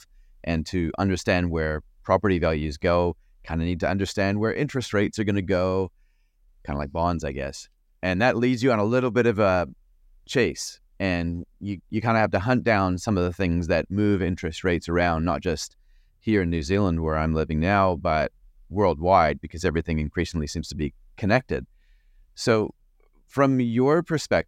and to understand where property values go, kind of need to understand where interest rates are going to go, kind of like bonds, I guess. And that leads you on a little bit of a chase. and you, you kind of have to hunt down some of the things that move interest rates around, not just here in New Zealand where I'm living now, but worldwide because everything increasingly seems to be connected. So from your